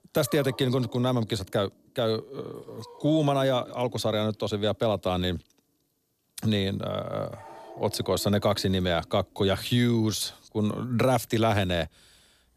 tästä tietenkin, kun, kun nämä kisat käy, käy äh, kuumana, ja alkusarjaa nyt tosi vielä pelataan, niin niin äh otsikoissa ne kaksi nimeä, Kakko ja Hughes, kun drafti lähenee